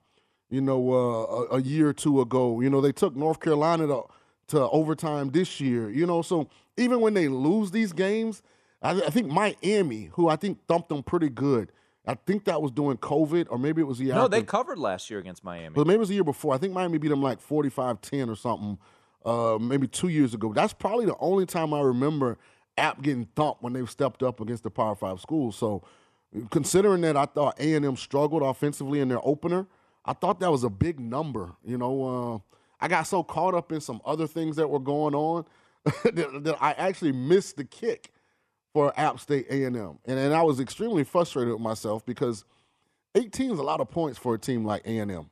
you know uh, a, a year or two ago you know they took north carolina to, to overtime this year you know so even when they lose these games, I, th- I think Miami, who I think thumped them pretty good, I think that was during COVID or maybe it was the. No, Apple, they covered last year against Miami. But maybe it was the year before. I think Miami beat them like 45-10 or something, uh, maybe two years ago. That's probably the only time I remember App getting thumped when they stepped up against the Power Five schools. So, considering that, I thought A and M struggled offensively in their opener. I thought that was a big number. You know, uh, I got so caught up in some other things that were going on. that I actually missed the kick for App State A and and I was extremely frustrated with myself because eighteen is a lot of points for a team like A